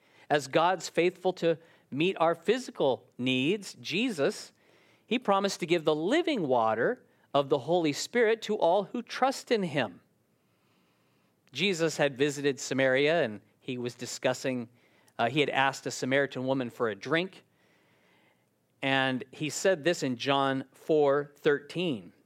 as god's faithful to meet our physical needs jesus he promised to give the living water of the holy spirit to all who trust in him jesus had visited samaria and he was discussing uh, he had asked a samaritan woman for a drink and he said this in john